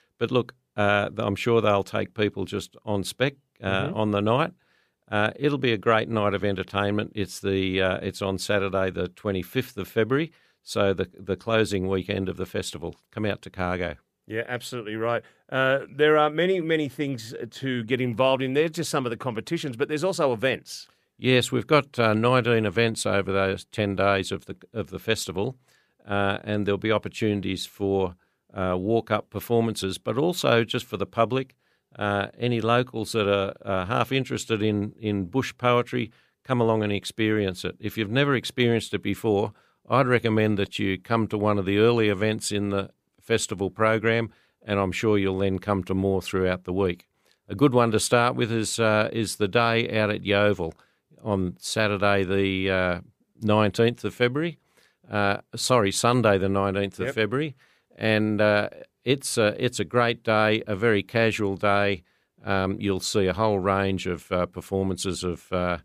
but look, uh, i'm sure they'll take people just on spec uh, mm-hmm. on the night. Uh, it'll be a great night of entertainment. it's, the, uh, it's on saturday, the 25th of february. so the, the closing weekend of the festival, come out to cargo. Yeah, absolutely right. Uh, there are many, many things to get involved in. There's just some of the competitions, but there's also events. Yes, we've got uh, 19 events over those 10 days of the of the festival, uh, and there'll be opportunities for uh, walk-up performances, but also just for the public. Uh, any locals that are uh, half interested in in bush poetry, come along and experience it. If you've never experienced it before, I'd recommend that you come to one of the early events in the. Festival program, and I'm sure you'll then come to more throughout the week. A good one to start with is, uh, is the day out at Yeovil on Saturday, the uh, 19th of February. Uh, sorry, Sunday, the 19th yep. of February. And uh, it's, a, it's a great day, a very casual day. Um, you'll see a whole range of uh, performances of, uh,